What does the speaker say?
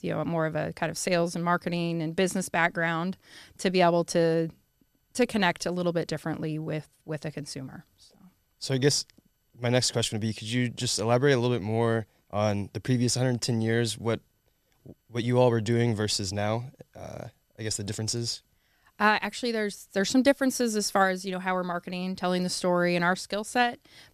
you know more of a kind of sales and marketing and business background to be able to to connect a little bit differently with with a consumer. So, so I guess my next question would be: Could you just elaborate a little bit more? On the previous 110 years, what what you all were doing versus now, uh, I guess the differences. Uh, actually, there's there's some differences as far as you know how we're marketing, telling the story, and our skill set.